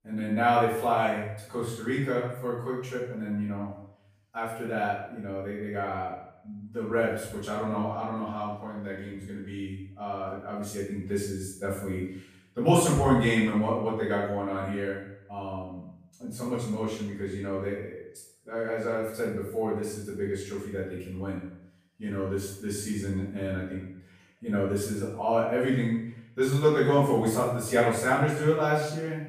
and then now they fly to costa rica for a quick trip and then you know after that you know they, they got the revs which i don't know i don't know how important that game is going to be uh, obviously i think this is definitely the most important game and what, what they got going on here um, and so much emotion because you know they as i've said before this is the biggest trophy that they can win you know this this season and i think you know this is all everything this is what they're going for. We saw the Seattle Sounders do it last year,